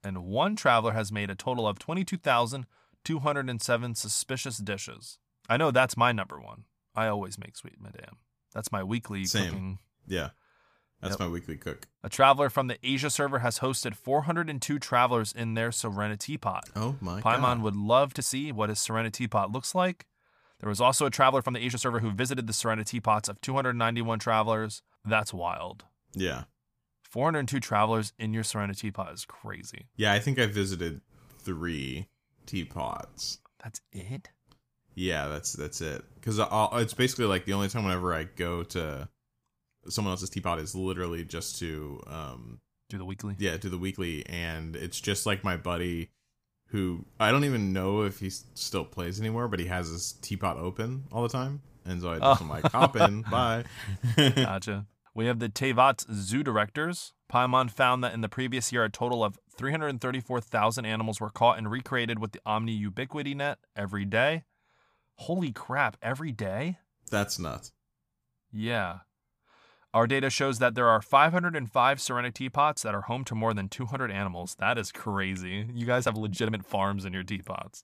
and one traveler has made a total of 22,207 suspicious dishes. I know that's my number one. I always make Sweet Madame. That's my weekly Same. cooking. Yeah. That's yep. my weekly cook. A traveler from the Asia server has hosted 402 travelers in their Serenity teapot. Oh my Paimon god. Paimon would love to see what his Serenity teapot looks like. There was also a traveler from the Asia server who visited the Serenity teapots of 291 travelers. That's wild. Yeah, four hundred and two travelers in your surrounded teapot is crazy. Yeah, I think I visited three teapots. That's it. Yeah, that's that's it. Cause I'll, it's basically like the only time whenever I go to someone else's teapot is literally just to um, do the weekly. Yeah, do the weekly, and it's just like my buddy who I don't even know if he still plays anymore, but he has his teapot open all the time, and so I just oh. I'm like hop in. Bye. gotcha. We have the Tevat Zoo directors. Paimon found that in the previous year, a total of 334,000 animals were caught and recreated with the Omni Ubiquity Net every day. Holy crap, every day? That's nuts. Yeah. Our data shows that there are 505 Serena teapots that are home to more than 200 animals. That is crazy. You guys have legitimate farms in your teapots.